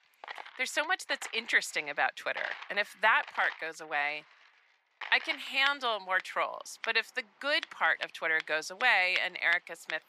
there's so much that's interesting about Twitter. And if that part goes away, I can handle more trolls. But if the good part of Twitter goes away and Erica Smith